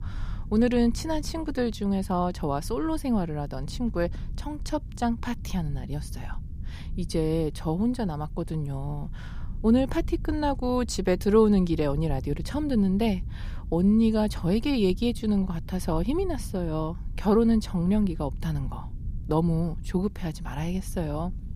오늘은 친한 친구들 중에서 저와 솔로 생활을 하던 친구의 청첩장 파티 하는 날이었어요. 이제 저 혼자 남았거든요. 오늘 파티 끝나고 집에 들어오는 길에 언니 라디오를 처음 듣는데, 언니가 저에게 얘기해 주는 것 같아서 힘이 났어요. 결혼은 정령기가 없다는 거. 너무 조급해 하지 말아야겠어요.